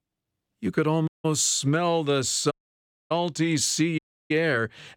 You could almost smell the salty sea air